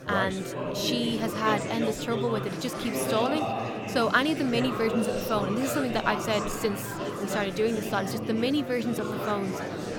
and right. she has had endless trouble with it. It just keeps stalling. So, any of the mini versions of the phone, and this is something that I've said since we started doing this slide, is just the mini versions of the phones